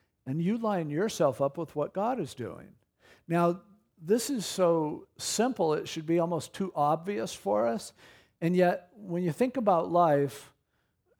And you line yourself up with what God is doing. Now, this is so simple, it should be almost too obvious for us. And yet, when you think about life,